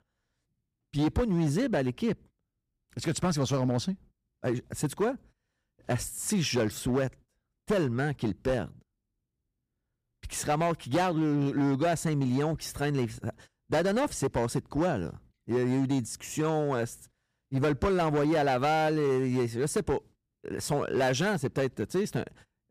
il est pas nuisible à l'équipe est-ce que tu penses qu'il va se rembourser? Ben, sais-tu quoi si je le souhaite tellement qu'il perde puis qu'il sera mort qu'il garde le, le gars à 5 millions qu'il se traîne les D'Adenhoff, il s'est passé de quoi là il, il y a eu des discussions est-ce... Ils veulent pas l'envoyer à Laval. Et, et, je ne sais pas. Son, l'agent, c'est peut-être. C'est un, euh,